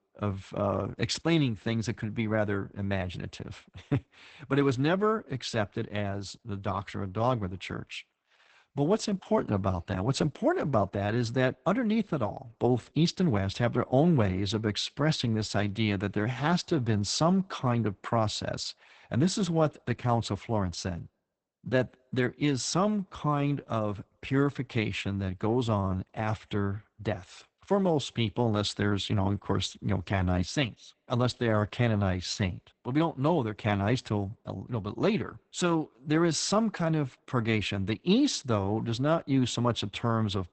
of uh, explaining things that could be rather imaginative. but it was never accepted as the doctrine or dogma of the church. But what's important about that? What's important about that is that underneath it all, both East and West have their own ways of expressing this idea that there has to have been some kind of process. And this is what the Council of Florence said. That there is some kind of purification that goes on after death for most people, unless there's, you know, of course, you know, canonized saints, unless they are a canonized saint, but we don't know they're canonized till a little bit later. So there is some kind of purgation. The East, though, does not use so much the terms of